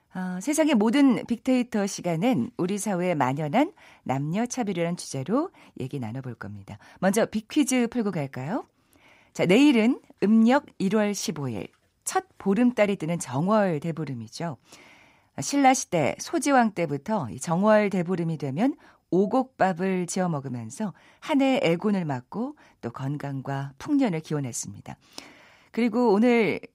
세상의 모든 빅데이터 시간은 우리 사회에 만연한 남녀차별이라는 주제로 얘기 나눠볼 겁니다. 먼저 빅퀴즈 풀고 갈까요? 자 내일은 음력 1월 15일 첫 보름달이 뜨는 정월 대보름이죠. 신라시대 소지왕 때부터 정월 대보름이 되면 오곡밥을 지어먹으면서 한해의 애군을 맞고 또 건강과 풍년을 기원했습니다. 그리고 오늘